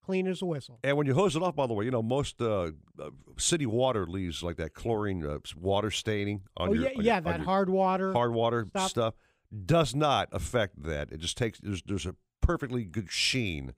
Clean as a whistle. And when you hose it off, by the way, you know, most uh, city water leaves like that chlorine uh, water staining. on Oh, your, yeah, on yeah your, that your hard water. Hard water stop. stuff does not affect that. It just takes, there's, there's a perfectly good sheen.